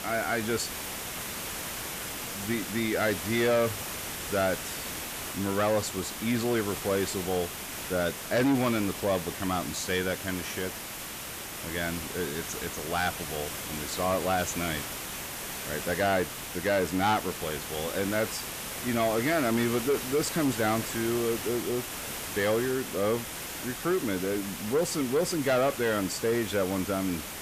I, uh, I I just the the idea that Morellis was easily replaceable that anyone in the club would come out and say that kind of shit again it, it's it's laughable and we saw it last night right that guy the guy is not replaceable and that's you know, again, I mean, but th- this comes down to a, a, a failure of recruitment. Uh, Wilson Wilson got up there on stage that one time and